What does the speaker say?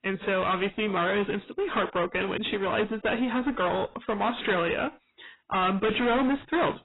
and so obviously mara is instantly heartbroken when she realizes that he has a girl from australia um, but jerome is thrilled